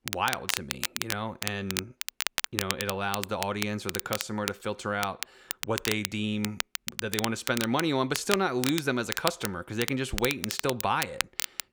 wild to me. You know, and you know it allows the audience or the customer to filter out what they deem that they want to spend their money on, but still not lose them as a customer because they can just wait and still buy it.